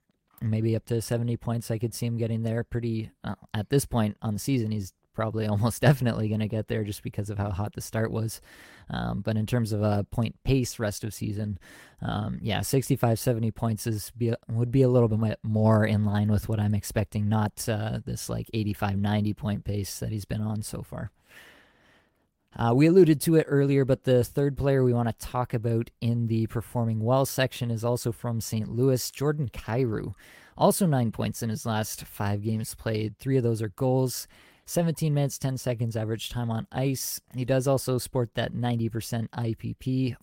maybe up to 70 points I could see him getting there pretty uh, at this point on the season he's Probably almost definitely going to get there just because of how hot the start was. Um, but in terms of a uh, point pace rest of season, um, yeah, 65 70 points is be, would be a little bit more in line with what I'm expecting, not uh, this like 85 90 point pace that he's been on so far. Uh, we alluded to it earlier, but the third player we want to talk about in the performing well section is also from St. Louis, Jordan Cairo. Also nine points in his last five games played. Three of those are goals. 17 minutes, 10 seconds average time on ice. He does also sport that 90% IPP.